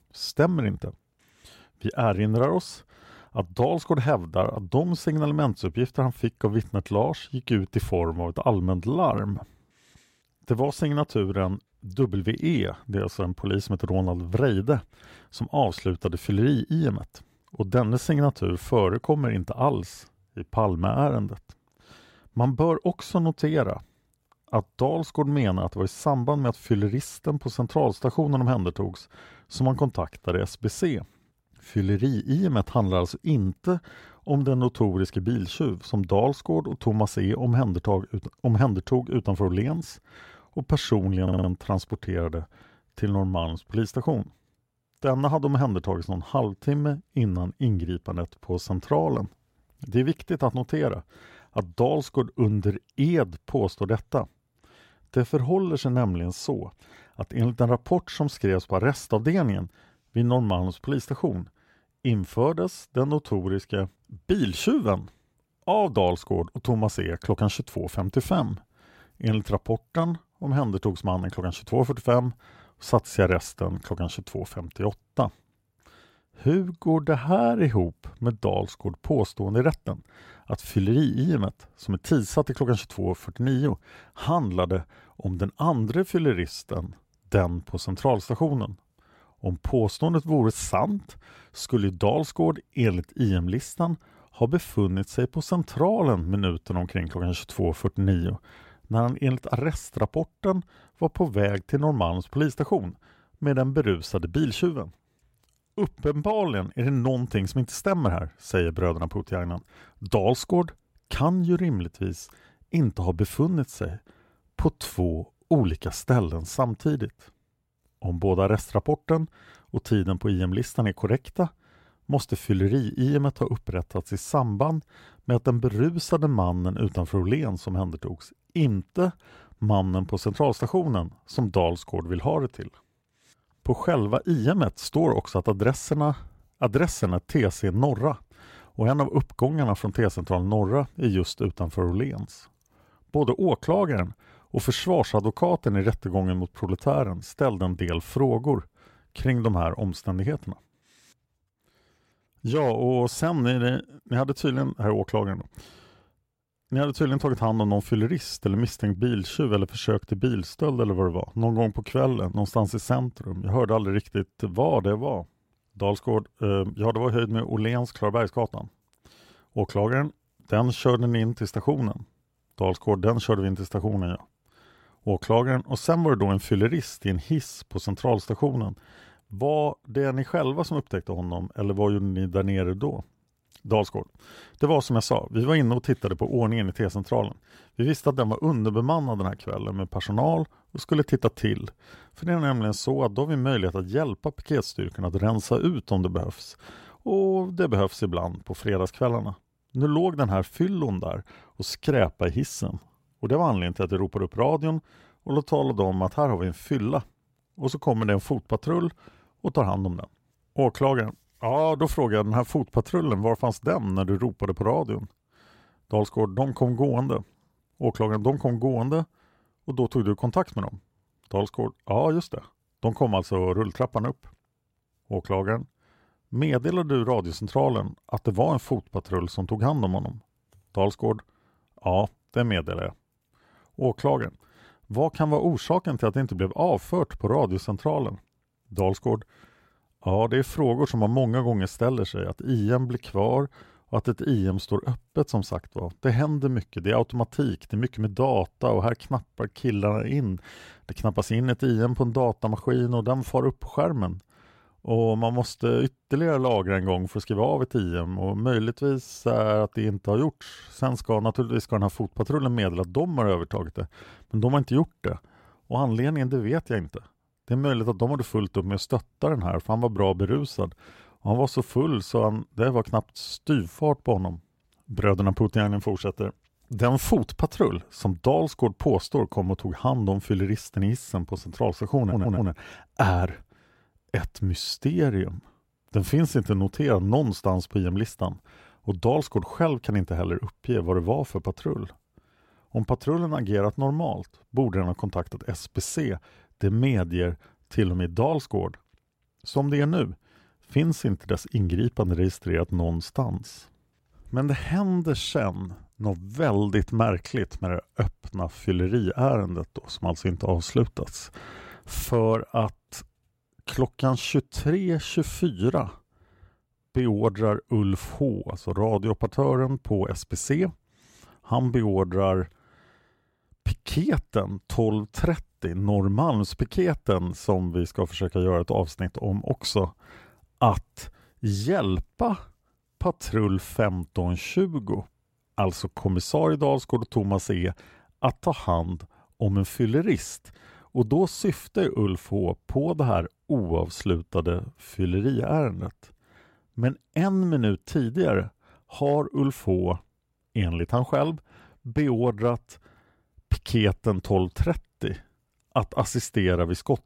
stämmer inte. Vi erinrar oss att Dalsgård hävdar att de signalementsuppgifter han fick av vittnet Lars gick ut i form av ett allmänt larm. Det var signaturen WE det är alltså en polis som, heter Ronald Vreide, som avslutade Fylleri-IM och denna signatur förekommer inte alls i palmärendet. Man bör också notera att Dalsgård menar att det var i samband med att fylleristen på centralstationen omhändertogs som han kontaktade SBC. fylleri i och med handlar alltså inte om den notoriska biltjuv som Dalsgård och Thomas E omhändertog, omhändertog utanför Åhléns och personligen transporterade till Norrmalms polisstation. Denna hade de omhändertagits någon halvtimme innan ingripandet på centralen. Det är viktigt att notera att Dalsgård under ed påstår detta. Det förhåller sig nämligen så att enligt en rapport som skrevs på restavdelningen vid Norrmalms polisstation infördes den notoriska Biltjuven av Dalsgård och Thomas E klockan 22.55. Enligt rapporten om mannen klockan 22.45 sattes i arresten klockan 22.58. Hur går det här ihop med Dalsgård påstående i rätten att fylleri-IM som är tidsatt till klockan 22.49 handlade om den andra fylleristen, den på Centralstationen? Om påståendet vore sant skulle Dalsgård enligt IM-listan ha befunnit sig på Centralen minuten omkring klockan 22.49 när han enligt arrestrapporten var på väg till Norrmalms polisstation med den berusade biltjuven. Uppenbarligen är det någonting som inte stämmer här, säger bröderna Putiagnan. Dalsgård kan ju rimligtvis inte ha befunnit sig på två olika ställen samtidigt. Om båda arrestrapporten och tiden på IM-listan är korrekta måste fylleri-IM ha upprättats i samband med att den berusade mannen utanför Lén som togs inte mannen på centralstationen som Dalsgård vill ha det till. På själva IM står också att adresserna, adressen är TC Norra och en av uppgångarna från T-central TC Norra är just utanför Åhléns. Både åklagaren och försvarsadvokaten i rättegången mot proletären ställde en del frågor kring de här omständigheterna. Ja, och sen, ni, ni hade tydligen, är åklagaren, då, ni hade tydligen tagit hand om någon fyllerist eller misstänkt biltjuv eller försökt till bilstöld eller vad det var. Någon gång på kvällen, någonstans i centrum. Jag hörde aldrig riktigt vad det var. Dalsgård. Eh, ja, det var i höjd med Åhléns, Klarabergsgatan. Åklagaren. Den körde ni in till stationen. Dalsgård. Den körde vi in till stationen, ja. Åklagaren. Och sen var det då en fyllerist i en hiss på centralstationen. Var det ni själva som upptäckte honom eller var ju ni där nere då? Dalsgård. Det var som jag sa, vi var inne och tittade på ordningen i T-centralen. Vi visste att den var underbemannad den här kvällen med personal och skulle titta till. För det är nämligen så att då har vi möjlighet att hjälpa piketstyrkorna att rensa ut om det behövs. Och det behövs ibland på fredagskvällarna. Nu låg den här fyllon där och skräpade i hissen. Och det var anledningen till att jag ropade upp radion och talade om att här har vi en fylla. Och så kommer det en fotpatrull och tar hand om den. Åklagaren. Ja, Då frågade jag den här fotpatrullen, var fanns den när du ropade på radion? Dalsgård, de kom gående. Åklagaren, de kom gående och då tog du kontakt med dem? Dalsgård, ja just det. De kom alltså rulltrappan upp. Åklagaren. Meddelade du radiocentralen att det var en fotpatrull som tog hand om honom? Dalsgård. Ja, det meddelade jag. Åklagaren. Vad kan vara orsaken till att det inte blev avfört på radiocentralen? Dalsgård. Ja, det är frågor som man många gånger ställer sig. Att IM blir kvar och att ett IM står öppet. som sagt. Va? Det händer mycket, det är automatik, det är mycket med data och här knappar killarna in. Det knappas in ett IM på en datamaskin och den far upp på skärmen. Och man måste ytterligare lagra en gång för att skriva av ett IM och möjligtvis är att det inte har gjorts. Sen ska naturligtvis ska den här fotpatrullen meddela att de har övertagit det. Men de har inte gjort det. Och anledningen, det vet jag inte. Det är möjligt att de hade fullt upp med att stötta den här, för han var bra berusad och han var så full så han, det var knappt styrfart på honom. Bröderna Putiainen fortsätter. Den fotpatrull som Dalsgård påstår kom och tog hand om fylleristen i isen på Centralstationen är ett mysterium. Den finns inte noterad någonstans på IM-listan och Dalsgård själv kan inte heller uppge vad det var för patrull. Om patrullen agerat normalt borde den ha kontaktat SPC, det medier till och med i Dalsgård. Som det är nu finns inte dess ingripande registrerat någonstans. Men det händer sedan något väldigt märkligt med det öppna fylleriärendet då, som alltså inte avslutats. För att klockan 23.24 beordrar Ulf H, alltså radiooperatören på SPC, han beordrar piketen 12.30 piketen som vi ska försöka göra ett avsnitt om också att hjälpa patrull 1520, alltså kommissarie Dalsgård och Thomas E att ta hand om en fyllerist och då syftar Ulf H. på det här oavslutade fylleriärendet. Men en minut tidigare har Ulf H., enligt han själv beordrat piketen 1230 att assistera vid